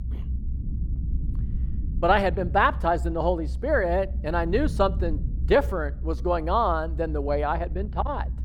but I had been baptized in the Holy Spirit. And I knew something different was going on than the way I had been taught.